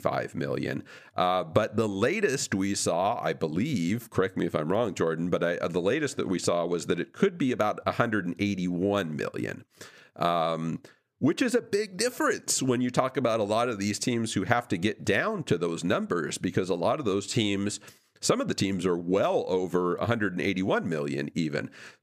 million. Uh, but the latest we saw, I believe, correct me if I'm wrong, Jordan, but I, uh, the latest that we saw was that it could be about 181 million um which is a big difference when you talk about a lot of these teams who have to get down to those numbers because a lot of those teams, some of the teams are well over 181 million, even.